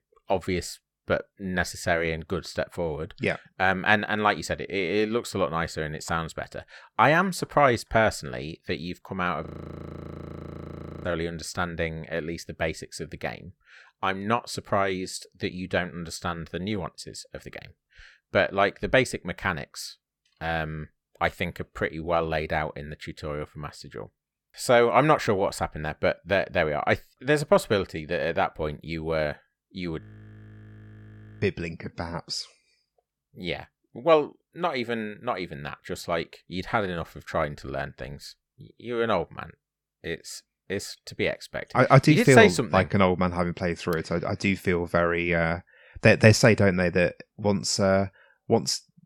obvious but necessary and good step forward. Yeah. Um and, and like you said it it looks a lot nicer and it sounds better. I am surprised personally that you've come out of necessarily understanding at least the basics of the game. I'm not surprised that you don't understand the nuances of the game. But like the basic mechanics um I think are pretty well laid out in the tutorial for Masterage. So I'm not sure what's happened there, but there, there we are. I th- there's a possibility that at that point you were you were bit blinkered, perhaps. Yeah. Well, not even not even that. Just like you'd had enough of trying to learn things. You're an old man. It's it's to be expected. I, I do did feel say like an old man having played through it. I, I do feel very. Uh, they they say, don't they, that once uh, once